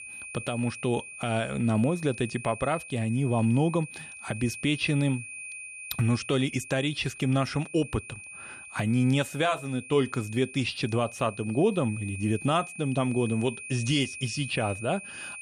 потому что, на мой взгляд, эти поправки, они во многом обеспечены. Ну что ли, историческим нашим опытом. Они не связаны только с 2020 годом или 2019 годом, вот здесь и сейчас, да.